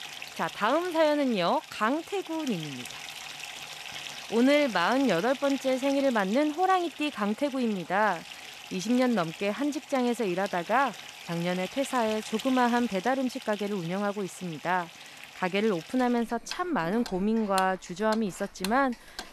자 다음 사연은요 강태구님입니다 오늘 마흔여덟 번째 생일을 맞는 호랑이띠 강태구입니다 20년 넘게 한 직장에서 일하다가 작년에 퇴사해 조그마한 배달음식 가게를 운영하고 있습니다 가게를 오픈하면서 참 많은 고민과 주저함이 있었지만